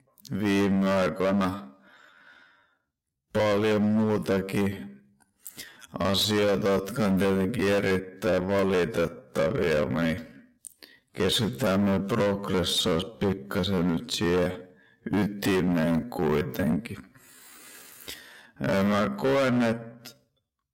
viime aikoina paljon muutakin asioita, jotka on tietenkin erittäin valitettavia, niin keskitytään meidän pikkasen nyt siihen ytimeen kuitenkin. Mä koen, että